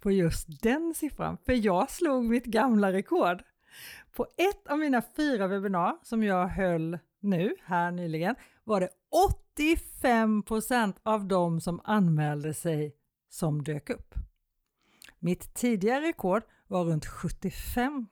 på just den siffran, för jag slog mitt gamla rekord. På ett av mina fyra webbinar som jag höll nu här nyligen var det 85 av de som anmälde sig som dök upp. Mitt tidigare rekord var runt